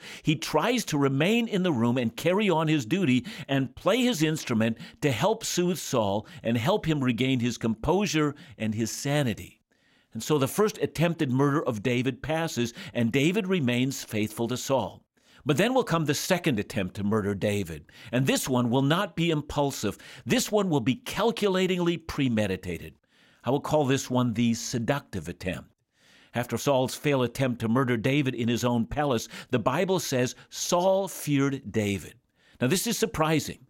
he tries to remain in the room and carry on his duty and play his instrument to help soothe Saul and help him regain his composure and his sanity. And so the first attempted murder of David passes, and David remains faithful to Saul. But then will come the second attempt to murder David. And this one will not be impulsive. This one will be calculatingly premeditated. I will call this one the seductive attempt. After Saul's failed attempt to murder David in his own palace, the Bible says Saul feared David. Now this is surprising.